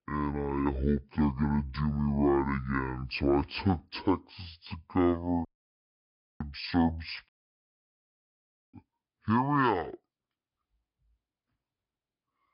and I hope they're going to do me right again. So I took Texas to cover absurd spread. hear me out.